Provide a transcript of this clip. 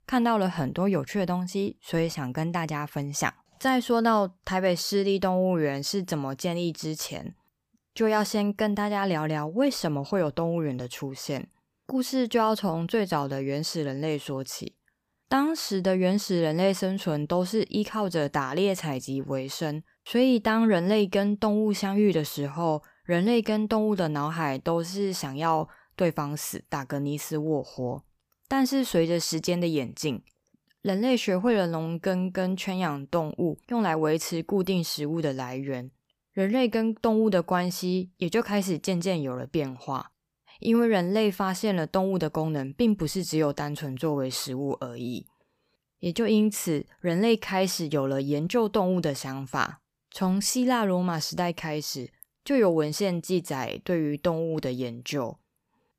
看到了很多有趣的东西，所以想跟大家分享。在说到台北市立动物园是怎么建立之前，就要先跟大家聊聊为什么会有动物园的出现。故事就要从最早的原始人类说起。当时的原始人类生存都是依靠着打猎采集为生，所以当人类跟动物相遇的时候，人类跟动物的脑海都是想要对方死，打个你死我活。但是随着时间的演进，人类学会了农耕跟圈养动物，用来维持固定食物的来源。人类跟动物的关系也就开始渐渐有了变化。因为人类发现了动物的功能，并不是只有单纯作为食物而已，也就因此，人类开始有了研究动物的想法。从希腊罗马时代开始，就有文献记载对于动物的研究